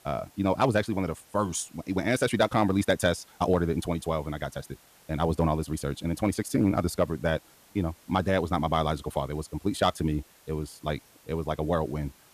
Uh, you know, I was actually one of the first when, when Ancestry.com released that test. I ordered it in 2012 and I got tested, and I was doing all this research. And in 2016, I discovered that you know. My dad was not my biological father. It was a complete shock to me. It was like it was like a whirlwind